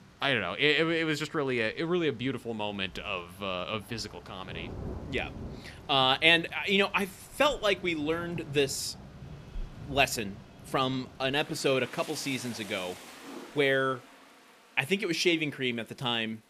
i don't know it, it, it was just really a really a beautiful moment of uh, of physical comedy yeah uh, and you know i felt like we learned this lesson from an episode a couple seasons ago where i think it was shaving cream at the time